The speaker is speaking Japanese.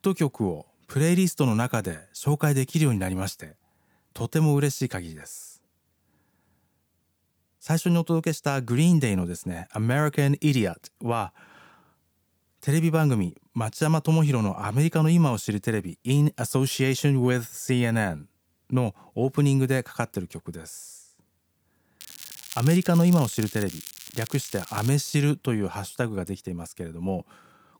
ト曲をプレイリストの中で紹介できるようになりましてとても嬉しい限りです。最初にお届けしたグリーンデイのですね「American Idiot」は「テレビ番組町山智博のアメリカの今を知るテレビ in association with CNN のオープニングでかかってる曲ですアメリカの今を知るテレビ略してアメ知るというハッシュタグができていますけれども